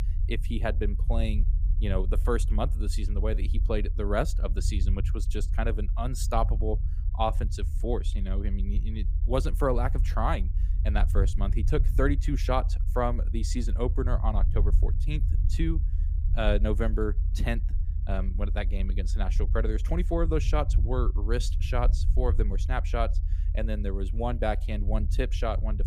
if he had been playing, you know, the first month of the season the way that he played the rest of the season, which was just kind of an unstoppable offensive force. You know, I mean, it wasn't for a lack of trying in that first month. He took 32 shots from the season opener on October 14th to uh, November 10th um went at that game against the national predators 24 of those shots were wrist shots four of them were snapshots and then there was one backhand one tip shot one